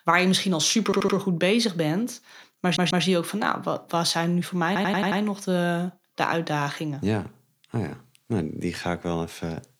waar je misschien al super goed bezig bent. Maar zie je ook van, nou, wat, wat zijn nu voor mij nog de, de uitdagingen? Ja, oh ja. nou ja. Die ga ik wel even,